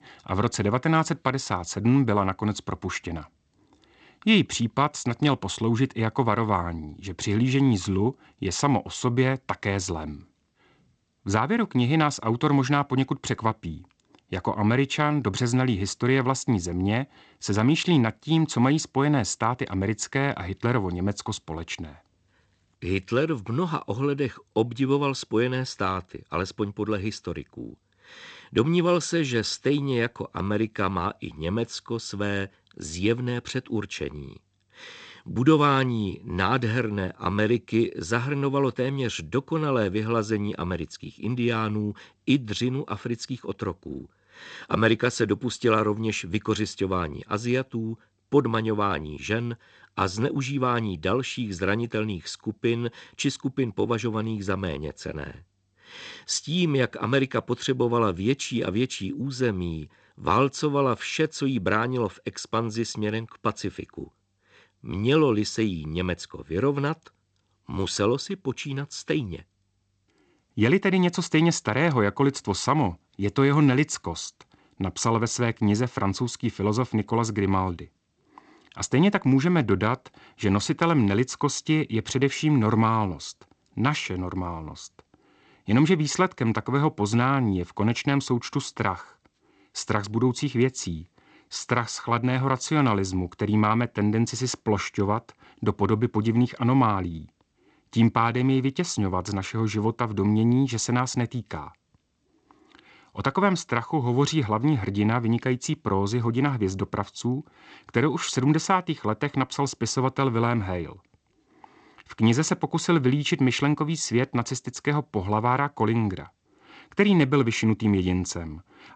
a v roce 1957 byla nakonec propuštěna. Její případ snad měl posloužit i jako varování, že přihlížení zlu je samo o sobě také zlem. V závěru knihy nás autor možná poněkud překvapí. Jako američan, dobře znalý historie vlastní země, se zamýšlí nad tím, co mají Spojené státy americké a Hitlerovo Německo společné. Hitler v mnoha ohledech obdivoval Spojené státy, alespoň podle historiků. Domníval se, že stejně jako Amerika má i Německo své. Zjevné předurčení. Budování nádherné Ameriky zahrnovalo téměř dokonalé vyhlazení amerických indiánů i dřinu afrických otroků. Amerika se dopustila rovněž vykořišťování Aziatů, podmaňování žen a zneužívání dalších zranitelných skupin či skupin považovaných za méně cené. S tím, jak Amerika potřebovala větší a větší území, válcovala vše, co jí bránilo v expanzi směrem k Pacifiku. Mělo-li se jí Německo vyrovnat, muselo si počínat stejně. Je-li tedy něco stejně starého jako lidstvo samo, je to jeho nelidskost, napsal ve své knize francouzský filozof Nicolas Grimaldi. A stejně tak můžeme dodat, že nositelem nelidskosti je především normálnost. Naše normálnost. Jenomže výsledkem takového poznání je v konečném součtu strach. Strach z budoucích věcí, strach z chladného racionalismu, který máme tendenci si splošťovat do podoby podivných anomálí, tím pádem jej vytěsňovat z našeho života v domění, že se nás netýká. O takovém strachu hovoří hlavní hrdina vynikající prózy Hodina hvězdopravců, kterou už v 70. letech napsal spisovatel Wilhelm Hale. V knize se pokusil vylíčit myšlenkový svět nacistického pohlavára Kolingra, který nebyl vyšinutým jedincem